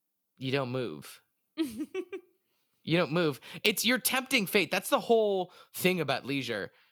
you don't move. you don't move. It's your tempting fate. That's the whole thing about leisure